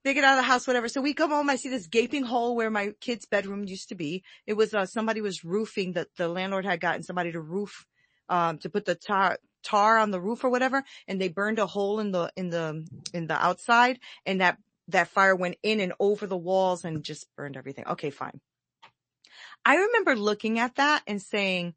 they get out of the house whatever so we come home i see this gaping hole where my kids bedroom used to be it was uh somebody was roofing that the landlord had gotten somebody to roof um to put the top tar- tar on the roof or whatever and they burned a hole in the in the in the outside and that that fire went in and over the walls and just burned everything. Okay, fine. I remember looking at that and saying,